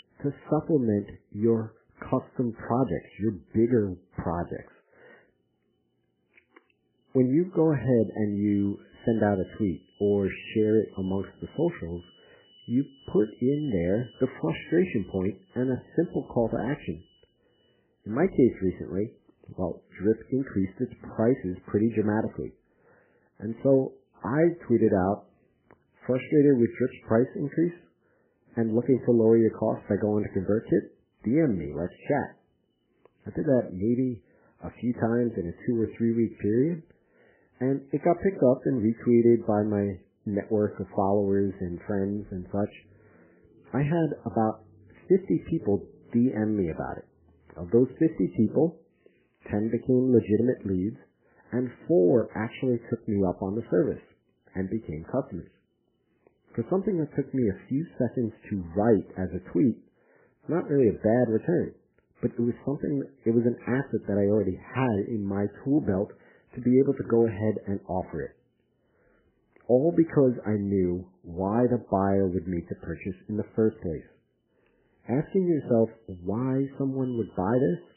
to supplement your custom projects, your bigger projects. When you go ahead and you send out a tweet or share it amongst the socials, you put in there the frustration point and a simple call to action. In my case recently, well, Drip increased its prices pretty dramatically. And so I tweeted out frustrated with Drip's price increase and looking to lower your cost by going to ConvertKit? DM me, let's chat. I did that maybe a few times in a two or three week period, and it got picked up and retweeted by my network of followers and friends and such, I had about 50 people DM me about it. Of those 50 people, 10 became legitimate leads and four actually took me up on the service and became customers. For something that took me a few seconds to write as a tweet, it's not really a bad return, but it was something that it was an asset that I already had in my tool belt to be able to go ahead and offer it. All because I knew why the buyer would make the purchase in the first place. Asking yourself why someone would buy this